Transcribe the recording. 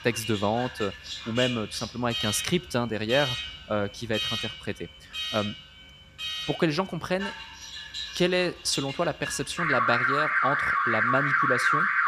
texte de vente ou même tout simplement avec un script hein, derrière euh, qui va être interprété euh, pour que les gens comprennent quelle est selon toi la perception de la barrière entre la manipulation